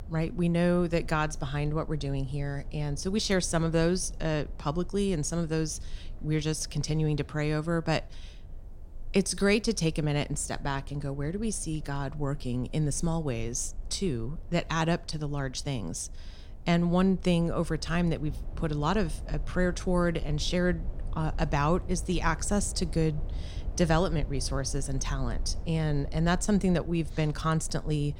right? We know that God's behind what we're doing here. And so we share some of those uh, publicly, and some of those we're just continuing to pray over. But it's great to take a minute and step back and go, where do we see God working in the small ways too that add up to the large things? And one thing over time that we've put a lot of uh, prayer toward and shared. Uh, about is the access to good development resources and talent and and that's something that we've been constantly